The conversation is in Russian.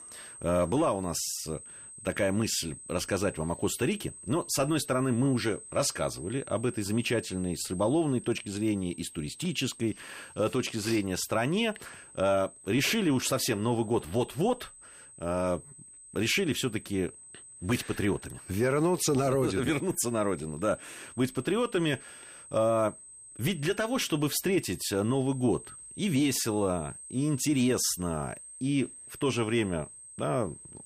Была у нас такая мысль рассказать вам о Коста-Рике, но с одной стороны мы уже рассказывали об этой замечательной с рыболовной точки зрения и с туристической точки зрения стране. Решили уж совсем новый год вот-вот решили все-таки быть патриотами. Вернуться, вернуться на родину. Вернуться на родину, да. Быть патриотами. Ведь для того, чтобы встретить Новый год и весело, и интересно, и в то же время да,